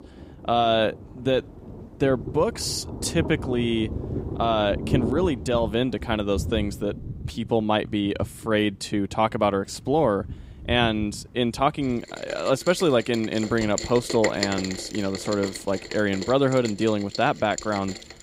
uh, that their books typically uh, can really delve into kind of those things that people might be afraid to talk about or explore and in talking especially like in, in bringing up postal and you know the sort of like aryan brotherhood and dealing with that background